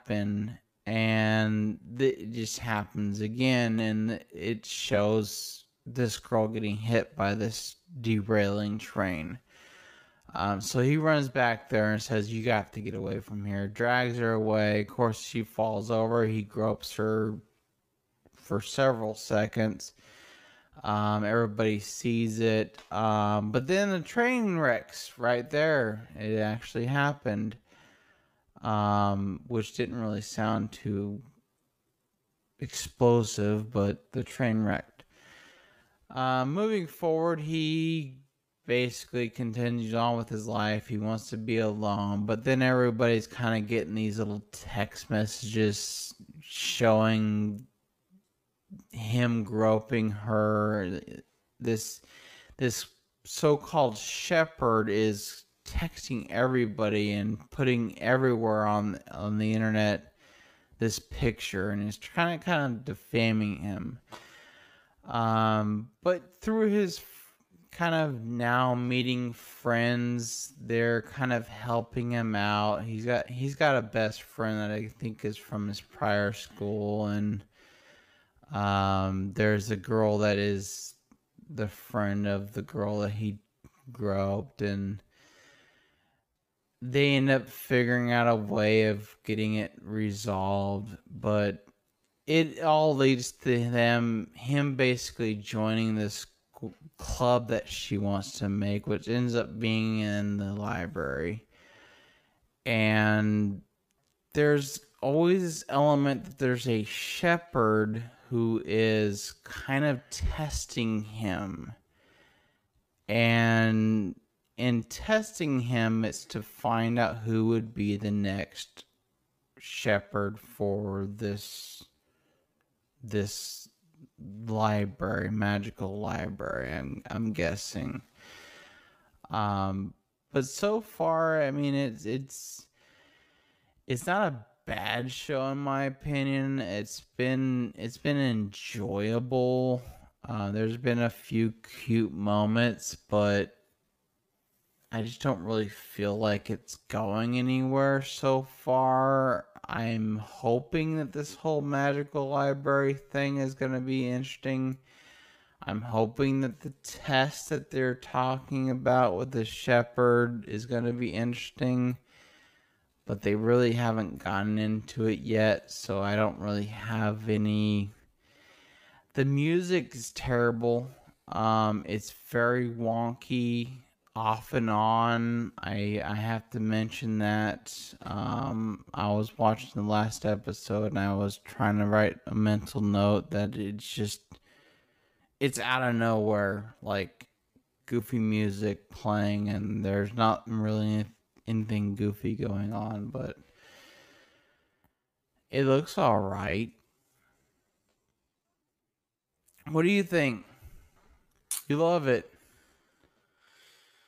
And it just happens again. And it shows this girl getting hit by this derailing train. Um, so he runs back there and says, You got to get away from here. Drags her away. Of course, she falls over. He gropes her for several seconds um, everybody sees it um, but then the train wrecks right there it actually happened um, which didn't really sound too explosive but the train wrecked uh, moving forward he basically continues on with his life he wants to be alone but then everybody's kind of getting these little text messages showing him groping her this this so-called shepherd is texting everybody and putting everywhere on, on the internet this picture and he's kind of kind of defaming him um, but through his Kind of now meeting friends, they're kind of helping him out. He's got he's got a best friend that I think is from his prior school, and um, there's a girl that is the friend of the girl that he grew up. And they end up figuring out a way of getting it resolved, but it all leads to them him basically joining this club that she wants to make, which ends up being in the library. And there's always this element that there's a shepherd who is kind of testing him, and in testing him, it's to find out who would be the next. Shepherd for this this library, magical library, I'm, I'm guessing. Um, but so far, I mean, it's it's it's not a bad show in my opinion. It's been it's been enjoyable. Uh, there's been a few cute moments, but I just don't really feel like it's going anywhere so far. I'm hoping that this whole magical library thing is going to be interesting. I'm hoping that the test that they're talking about with the shepherd is going to be interesting, but they really haven't gotten into it yet. So I don't really have any. The music is terrible. Um, it's very wonky, off and on. I, I have to mention that. Um, I was watching the last episode and I was trying to write a mental note that it's just it's out of nowhere, like goofy music playing, and there's not really anything goofy going on. But it looks all right. What do you think? You love it?